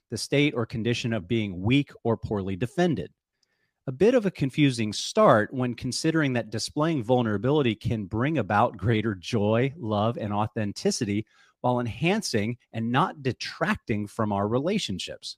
the state or condition of being weak or poorly defended. A bit of a confusing start when considering that displaying vulnerability can bring about greater joy, love, and authenticity while enhancing and not detracting from our relationships.